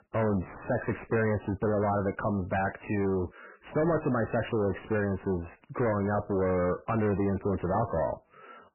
own sex experiences, but a lot of it comes back to so much of my sexual experiences growing up were under the influence of alcohol,